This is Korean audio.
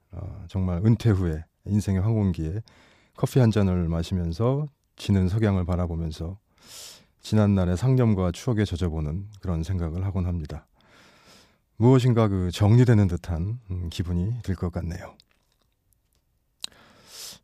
아, 정말 은퇴 후에 인생의 황혼기에 커피 한 잔을 마시면서 지는 석양을 바라보면서 지난 날의 상념과 추억에 젖어보는 그런 생각을 하곤 합니다 무엇인가 정정리되듯듯한 그 기분이 들것 같네요